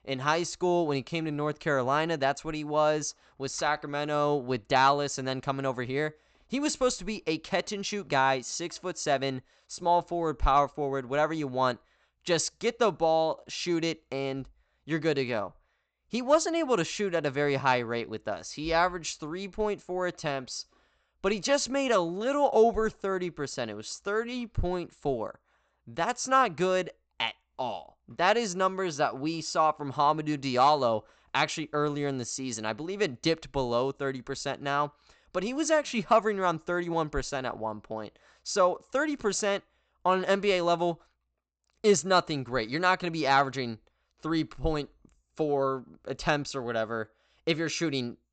in high school when he came to north carolina that's what he was with sacramento with dallas and then coming over here he was supposed to be a catch and shoot guy 6 foot 7 small forward power forward whatever you want just get the ball shoot it and you're good to go he wasn't able to shoot at a very high rate with us he averaged 3.4 attempts but he just made a little over 30% it was 30.4 that's not good all. That is numbers that we saw from Hamadou Diallo actually earlier in the season. I believe it dipped below 30% now, but he was actually hovering around 31% at one point. So 30% on an NBA level is nothing great. You're not gonna be averaging 3.4 attempts or whatever if you're shooting